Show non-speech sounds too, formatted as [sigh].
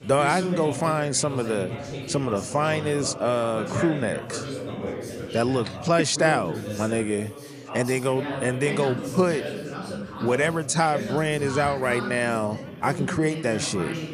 Dog, I can go find some of the some of the finest uh, crew necks that look plushed [laughs] out, my nigga, and then go and then go put whatever top brand is out right now. I can create that shit,